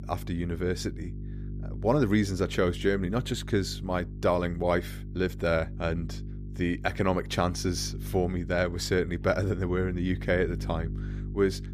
after university one of the reasons i chose germany not just because my darling wife lived there and the economic chances for me there were certainly better than they were in the u k at the time was